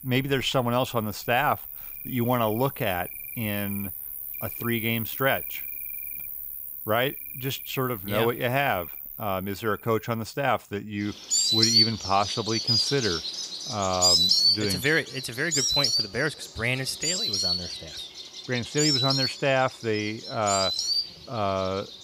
Maybe there's someone else on the staff that you want to look at in a three-game stretch, right? Just sort of know yeah. what you have. Um, is there a coach on the staff that you would even possibly consider um, doing? It's a very, it's a very good point for the Bears because Brandon Staley was on their staff. Brandon Staley was on their staff. They... Uh,